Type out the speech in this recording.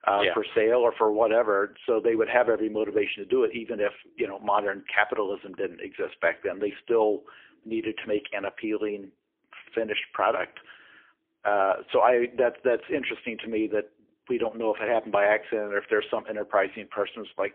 uh, yeah. for sale or for whatever so they would have every motivation to do it even if you know modern capitalism didn't exist back then they still needed to make an appealing finished product uh so i that that's interesting to me that we don't know if it happened by accident or if there's some enterprising person who's